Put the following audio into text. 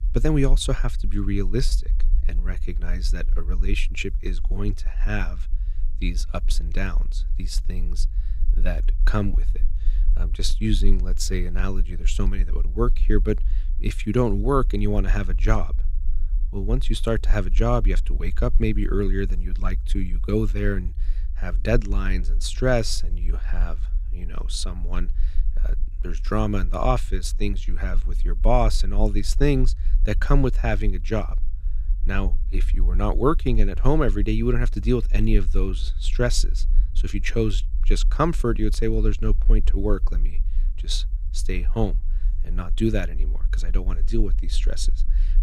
But then we also have to be realistic and recognize that a relationship is going to have these ups and downs, these things that come with it. Um, just using, let's say, analogy, there's so many that would work here. But if you don't work and you want to have a job, well, once you start to have a job, you have to wake up maybe earlier than you'd like to. You go there and have deadlines and stress, and you have, you know, someone, uh, there's drama in the office, things you have with your boss, and all these things that come with having a job. Now, if you were not working and at home every day, you wouldn't have to deal with any of those stresses. So if you chose just comfort, you would say, well, there's no point to work. Let me just stay home. And not do that anymore because I don't want to deal with these stresses.